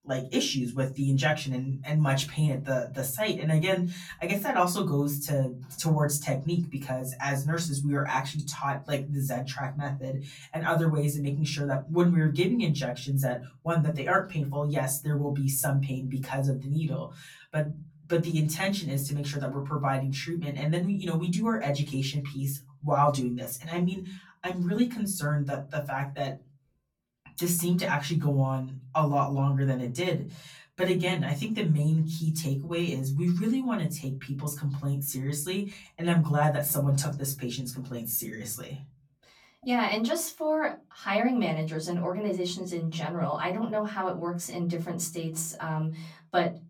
like issues with the injection and and much pain at the the site and again i guess that also goes to towards technique because as nurses we are actually taught like the z-track method and other ways of making sure that when we're giving injections that one that they aren't painful yes there will be some pain because of the needle but but the intention is to make sure that we're providing treatment. And then, we, you know, we do our education piece while doing this. And I mean, I'm really concerned that the fact that this seemed to actually go on a lot longer than it did. But again, I think the main key takeaway is we really want to take people's complaints seriously. And I'm glad that someone took this patient's complaints seriously. Yeah. And just for, hiring managers and organizations in general i don't know how it works in different states um, but